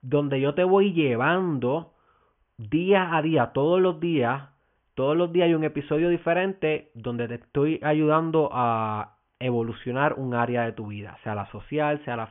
donde yo te voy llevando día a día, todos los días, todos los días hay un episodio diferente donde te estoy ayudando a evolucionar un área de tu vida, sea la social, sea la